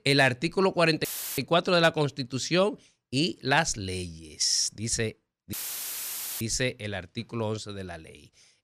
el artículo 44 de la Constitución y las leyes. Dice, dice el artículo 11 de la ley.